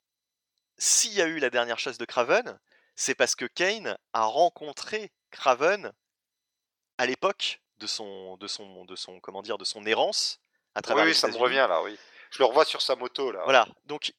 s'il y a eu la dernière chasse de Craven. C'est parce que Kane a rencontré Craven à l'époque de son de son de son comment dire de son errance à travers Oui, oui ça me revient là, oui. Je le revois sur sa moto là. Voilà. Donc